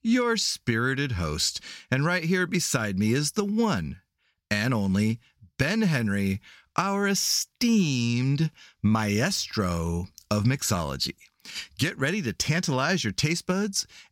your spirited host, and right here beside me is the one and only Ben Henry, our esteemed maestro of mixology. Get ready to tantalize your taste buds